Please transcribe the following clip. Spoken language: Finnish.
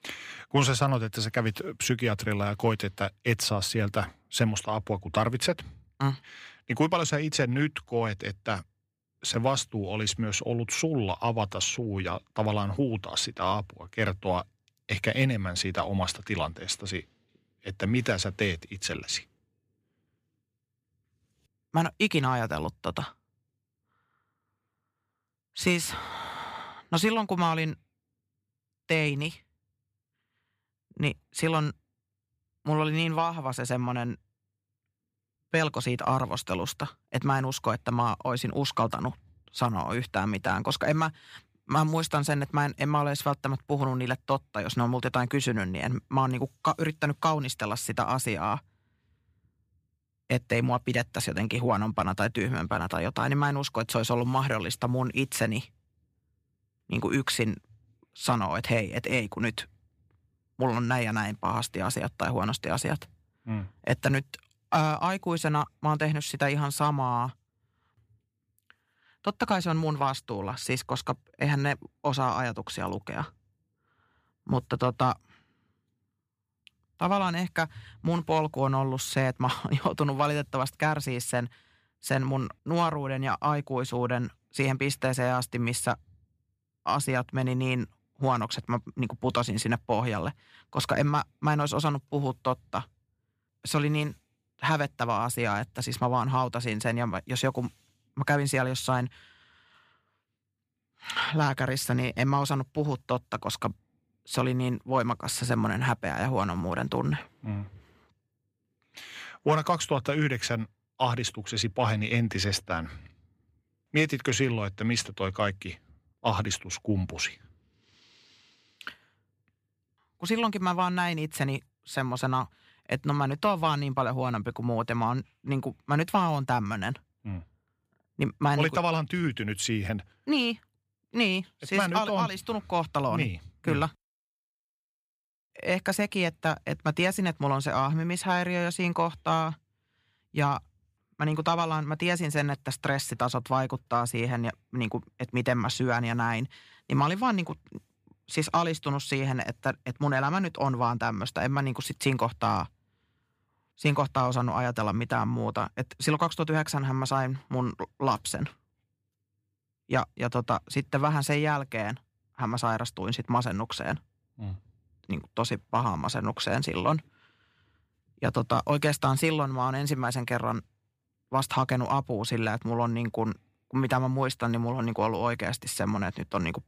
Kun sä sanot, että sä kävit psykiatrilla ja koit, että et saa sieltä semmoista apua kuin tarvitset, mm. niin kuinka paljon sä itse nyt koet, että se vastuu olisi myös ollut sulla avata suu ja tavallaan huutaa sitä apua, kertoa ehkä enemmän siitä omasta tilanteestasi, että mitä sä teet itsellesi? Mä en ole ikinä ajatellut tota. Siis, no silloin kun mä olin Teini, niin silloin mulla oli niin vahva se semmoinen pelko siitä arvostelusta, että mä en usko, että mä olisin uskaltanut sanoa yhtään mitään, koska en mä, mä muistan sen, että mä en, en mä ole edes välttämättä puhunut niille totta, jos ne on mulla jotain kysynyt, niin en, mä oon niin yrittänyt kaunistella sitä asiaa, ettei mua pidettäisi jotenkin huonompana tai tyhmempänä tai jotain, niin mä en usko, että se olisi ollut mahdollista mun itseni niin kuin yksin sanoo, että hei, että ei, kun nyt mulla on näin ja näin pahasti asiat tai huonosti asiat. Mm. Että nyt ää, aikuisena mä olen tehnyt sitä ihan samaa. Totta kai se on mun vastuulla, siis koska eihän ne osaa ajatuksia lukea. Mutta tota, tavallaan ehkä mun polku on ollut se, että mä oon joutunut valitettavasti kärsiä sen, sen mun nuoruuden ja aikuisuuden siihen pisteeseen asti, missä asiat meni niin huonoksi, että mä putosin sinne pohjalle, koska en mä, mä en olisi osannut puhua totta. Se oli niin hävettävä asia, että siis mä vaan hautasin sen ja jos joku, mä kävin siellä jossain lääkärissä, niin en mä osannut puhua totta, koska se oli niin voimakas semmoinen häpeä ja huonommuuden tunne. Mm. Vuonna 2009 ahdistuksesi paheni entisestään. Mietitkö silloin, että mistä toi kaikki ahdistus kumpusi? Kun silloinkin mä vaan näin itseni semmosena, että no mä nyt oon vaan niin paljon huonompi kuin muut ja mä, niin mä nyt vaan oon tämmönen. Mm. Niin mä mä Oli niin kuin... tavallaan tyytynyt siihen. Niin, niin. Et siis mä nyt alistunut olen... kohtaloon. Niin. Kyllä. Mm. Ehkä sekin, että, että mä tiesin, että mulla on se ahmimishäiriö jo siinä kohtaa. Ja mä niin kuin tavallaan mä tiesin sen, että stressitasot vaikuttaa siihen, ja niin kuin, että miten mä syön ja näin. Niin mm. mä olin vaan niin kuin, siis alistunut siihen, että, että mun elämä nyt on vaan tämmöistä. En mä niin kuin sit siinä kohtaa, siinä kohtaa, osannut ajatella mitään muuta. Et silloin 2009 hän mä sain mun lapsen. Ja, ja tota, sitten vähän sen jälkeen hän mä sairastuin sit masennukseen. Mm. Niin kuin tosi pahaan masennukseen silloin. Ja tota, oikeastaan silloin mä oon ensimmäisen kerran vast hakenut apua sillä, että mulla on niin kuin, mitä mä muistan, niin mulla on niin ollut oikeasti semmoinen, että nyt on niin